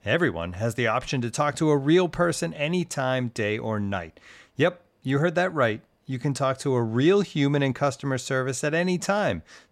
everyone has the option to talk to a real person anytime, day or night. Yep, you heard that right. You can talk to a real human in customer service at any time.